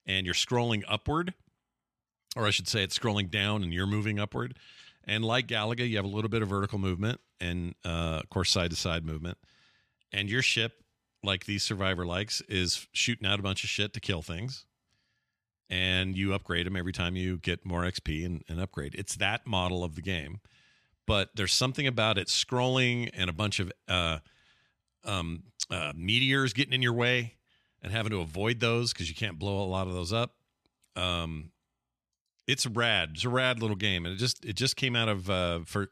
And you're scrolling upward, or I should say, it's scrolling down and you're moving upward. And like Galaga, you have a little bit of vertical movement and uh, of course, side to side movement and your ship like these survivor likes is shooting out a bunch of shit to kill things and you upgrade them every time you get more XP and, and upgrade. It's that model of the game, but there's something about it scrolling and a bunch of uh, um, uh, meteors getting in your way and having to avoid those cause you can't blow a lot of those up Um it's rad. It's a rad little game and it just it just came out of uh, for,